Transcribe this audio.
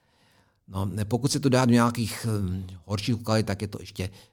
No, Pokud se to dá do nějakých horších lokalit, tak je to ještě